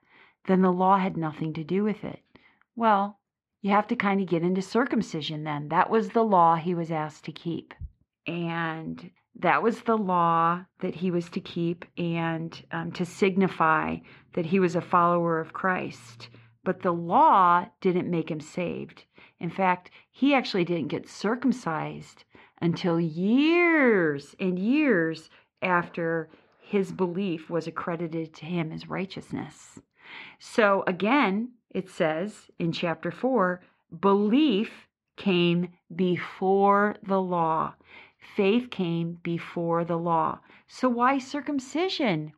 then the law had nothing to do with it. Well, you have to kind of get into circumcision then. That was the law he was asked to keep. And that was the law that he was to keep and um, to signify that he was a follower of Christ. But the law didn't make him saved. In fact, he actually didn't get circumcised. Until years and years after his belief was accredited to him as righteousness. So again, it says in chapter four belief came before the law, faith came before the law. So why circumcision?